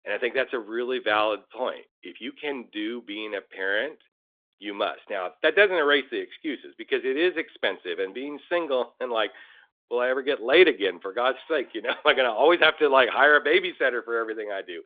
And I think that's a really valid point. If you can do being a parent, you must. Now that doesn't erase the excuses because it is expensive, and being single, and like, will I ever get laid again? For God's sake, you know, am I going to always have to like hire a babysitter for everything I do?